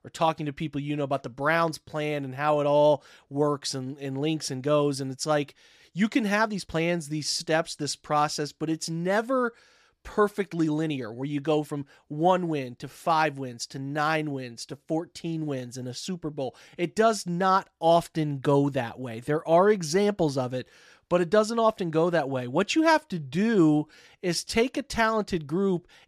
or talking to people you know about the browns plan and how it all works and, and links and goes and it's like you can have these plans these steps this process but it's never perfectly linear where you go from one win to five wins to nine wins to 14 wins in a super bowl it does not often go that way there are examples of it but it doesn't often go that way what you have to do is take a talented group